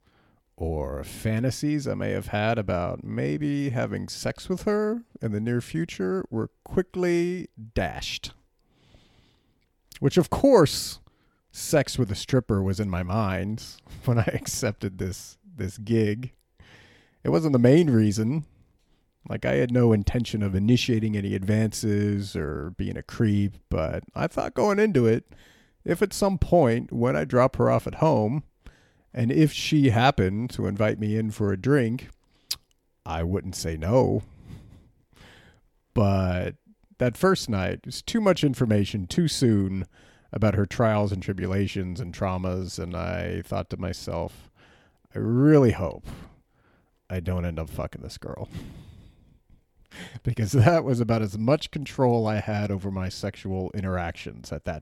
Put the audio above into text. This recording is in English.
or fantasies I may have had about maybe having sex with her in the near future were quickly dashed. Which, of course, sex with a stripper was in my mind when I accepted this, this gig. It wasn't the main reason. Like, I had no intention of initiating any advances or being a creep, but I thought going into it, if at some point when I drop her off at home, and if she happened to invite me in for a drink, I wouldn't say no. But that first night it was too much information too soon about her trials and tribulations and traumas. And I thought to myself, I really hope I don't end up fucking this girl. because that was about as much control I had over my sexual interactions at